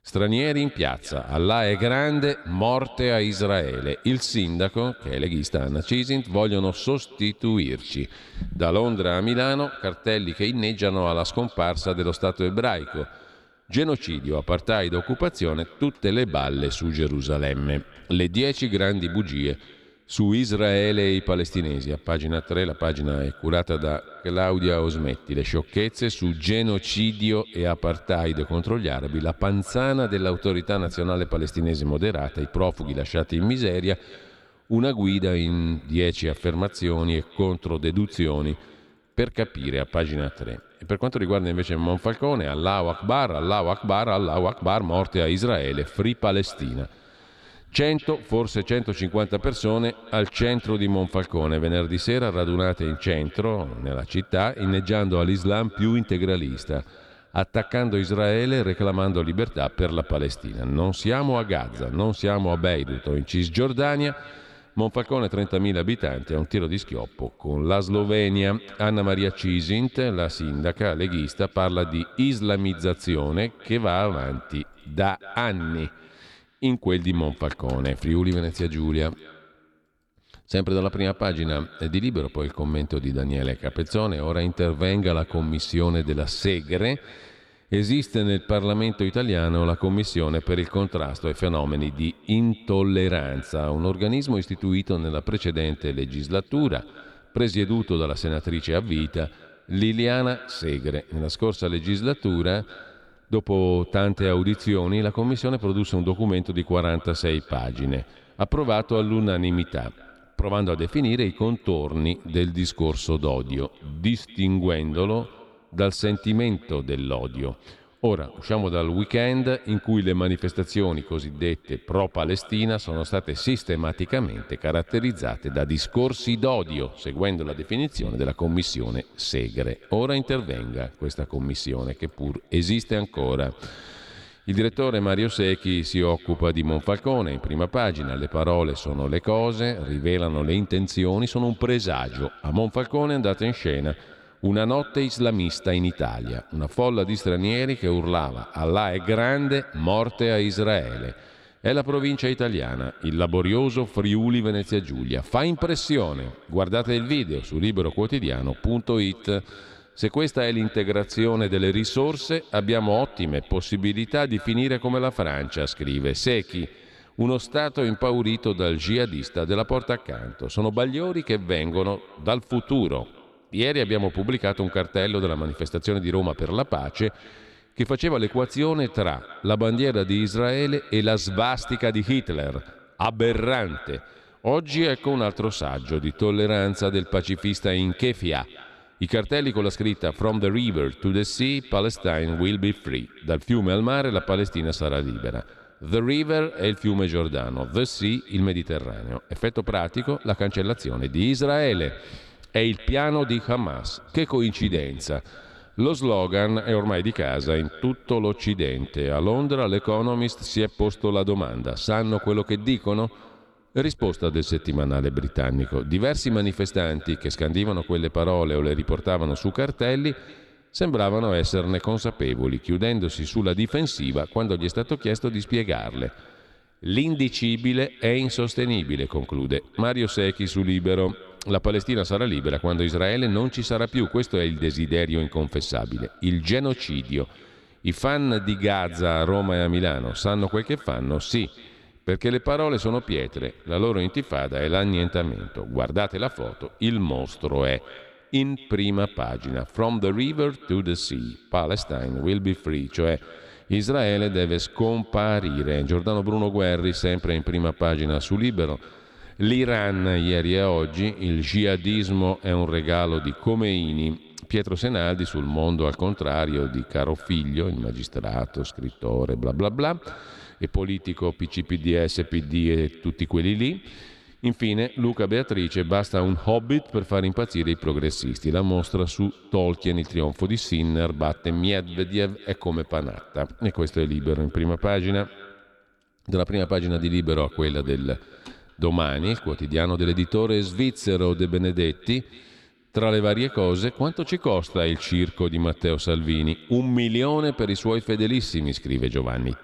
stranieri in piazza, Allah è grande, morte a Israele, il sindaco, che è leghista Anna Cisint, vogliono sostituirci, da Londra a Milano, cartelli che inneggiano alla scomparsa dello Stato ebraico, genocidio, apartheid, occupazione, tutte le balle su Gerusalemme, le dieci grandi bugie su Israele e i palestinesi, a pagina 3, la pagina è curata da... Claudia Osmetti, le sciocchezze su genocidio e apartheid contro gli arabi, la panzana dell'autorità nazionale palestinese moderata, i profughi lasciati in miseria, una guida in dieci affermazioni e deduzioni. per capire a pagina 3. E per quanto riguarda invece Monfalcone, Allahu Akbar, Allahu Akbar, Allahu Akbar, morte a Israele, Free Palestina. 100, forse 150 persone al centro di Monfalcone, venerdì sera radunate in centro, nella città, inneggiando all'Islam più integralista, attaccando Israele e reclamando libertà per la Palestina. Non siamo a Gaza, non siamo a Beirut o in Cisgiordania. Monfalcone, 30.000 abitanti, è un tiro di schioppo con la Slovenia. Anna Maria Cisint, la sindaca leghista, parla di islamizzazione che va avanti da anni in quel di Monfalcone, Friuli, Venezia, Giulia. Sempre dalla prima pagina di Libero poi il commento di Daniele Capezzone, ora intervenga la commissione della Segre. Esiste nel Parlamento italiano la commissione per il contrasto ai fenomeni di intolleranza, un organismo istituito nella precedente legislatura, presieduto dalla senatrice a vita Liliana Segre. Nella scorsa legislatura... Dopo tante audizioni, la Commissione produsse un documento di 46 pagine, approvato all'unanimità, provando a definire i contorni del discorso d'odio, distinguendolo dal sentimento dell'odio. Ora usciamo dal weekend in cui le manifestazioni cosiddette pro-Palestina sono state sistematicamente caratterizzate da discorsi d'odio, seguendo la definizione della commissione Segre. Ora intervenga questa commissione che pur esiste ancora. Il direttore Mario Secchi si occupa di Monfalcone, in prima pagina le parole sono le cose, rivelano le intenzioni, sono un presagio. A Monfalcone è andata in scena... Una notte islamista in Italia, una folla di stranieri che urlava Allah è grande, morte a Israele. È la provincia italiana, il laborioso Friuli-Venezia Giulia. Fa impressione. Guardate il video su liberoquotidiano.it. Se questa è l'integrazione delle risorse, abbiamo ottime possibilità di finire come la Francia, scrive Secchi. Uno Stato impaurito dal jihadista della porta accanto. Sono bagliori che vengono dal futuro. Ieri abbiamo pubblicato un cartello della manifestazione di Roma per la pace che faceva l'equazione tra la bandiera di Israele e la svastica di Hitler. Aberrante. Oggi ecco un altro saggio di tolleranza del pacifista in Kefia. I cartelli con la scritta From the river to the sea Palestine will be free. Dal fiume al mare la Palestina sarà libera. The river è il fiume Giordano. The sea il Mediterraneo. Effetto pratico, la cancellazione di Israele. È il piano di Hamas. Che coincidenza. Lo slogan è ormai di casa in tutto l'Occidente. A Londra, l'Economist si è posto la domanda: Sanno quello che dicono? Risposta del settimanale britannico. Diversi manifestanti che scandivano quelle parole o le riportavano su cartelli sembravano esserne consapevoli, chiudendosi sulla difensiva quando gli è stato chiesto di spiegarle. L'indicibile è insostenibile, conclude Mario Sechi su Libero. La Palestina sarà libera quando Israele non ci sarà più, questo è il desiderio inconfessabile. Il genocidio. I fan di Gaza, a Roma e a Milano, sanno quel che fanno? Sì, perché le parole sono pietre, la loro intifada è l'annientamento. Guardate la foto: il mostro è in prima pagina. From the river to the sea, Palestine will be free, cioè Israele deve scomparire. Giordano Bruno Guerri, sempre in prima pagina su libero. L'Iran ieri e oggi, il jihadismo è un regalo di Comeini, Pietro Senaldi sul mondo al contrario di Caro Figlio, il magistrato, scrittore, bla bla bla, e politico PCPDS, PD SPD e tutti quelli lì. Infine, Luca Beatrice, basta un Hobbit per far impazzire i progressisti, la mostra su Tolkien, il trionfo di Sinner, batte Medvedev e come panatta. E questo è Libero in prima pagina, dalla prima pagina di Libero a quella del... Domani, il quotidiano dell'editore svizzero De Benedetti. Tra le varie cose, quanto ci costa il circo di Matteo Salvini? Un milione per i suoi fedelissimi, scrive Giovanni.